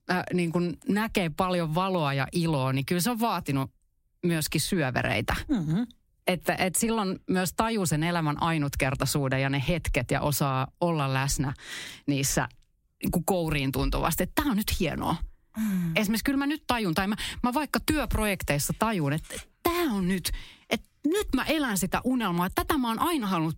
niin näkee paljon valoa ja iloa, niin kyllä se on vaatinut myöskin syövereitä. Mm-hmm. Että et silloin myös tajuu sen elämän ainutkertaisuuden ja ne hetket, ja osaa olla läsnä niissä niin kouriin tuntuvasti, että tämä on nyt hienoa. Mm. Esimerkiksi kyllä mä nyt tajun, tai mä, mä vaikka työprojekteissa tajun, että tämä on nyt, että nyt mä elän sitä unelmaa. Tätä mä oon aina halunnut